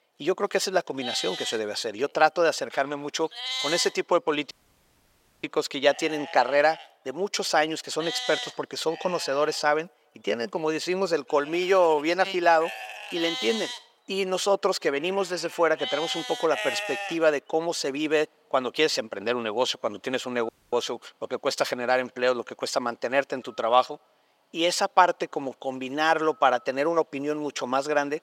y yo creo que esa es la combinación que se debe hacer. Yo trato de acercarme mucho con ese tipo de políticos que ya tienen carrera de muchos años, que son expertos porque son conocedores, saben, y tienen, como decimos, el colmillo bien afilado sí. y le entienden. Y nosotros que venimos desde fuera, que tenemos un poco la perspectiva de cómo se vive cuando quieres emprender un negocio, cuando tienes un negocio, lo que cuesta generar empleo, lo que cuesta mantenerte en tu trabajo, y esa parte como combinarlo para tener una opinión mucho más grande.